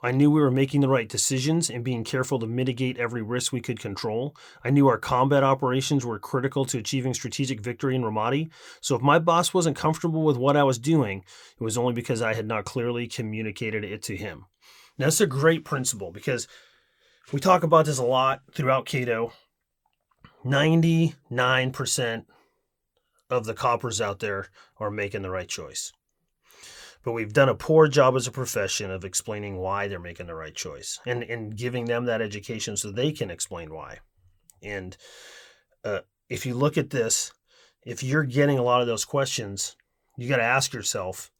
i knew we were making the right decisions and being careful to mitigate every risk we could control i knew our combat operations were critical to achieving strategic victory in ramadi so if my boss wasn't comfortable with what i was doing it was only because i had not clearly communicated it to him now that's a great principle because we talk about this a lot throughout cato 99% of the coppers out there are making the right choice. But we've done a poor job as a profession of explaining why they're making the right choice and, and giving them that education so they can explain why. And uh, if you look at this, if you're getting a lot of those questions, you got to ask yourself